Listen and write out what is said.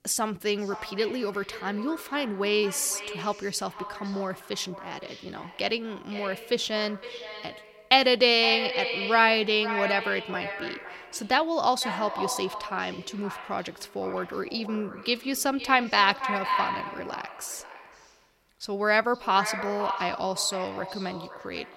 something repeatedly over time, you'll find ways to help yourself become more efficient at it, you know, getting more efficient at editing, at writing, whatever it might be. So that will also help you save time to move projects forward or even give you some time back to have fun and relax. So, wherever possible, I also recommend you create